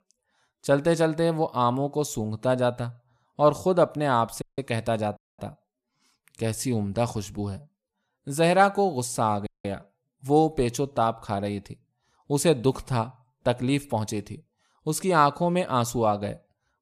چلتے چلتے وہ آموں کو سونگھتا جاتا اور خود اپنے آپ سے کہتا جاتا کیسی عمدہ خوشبو ہے زہرا کو غصہ آ گیا وہ پیچو تاپ کھا رہی تھی اسے دکھ تھا تکلیف پہنچی تھی اس کی آنکھوں میں آنسو آ گئے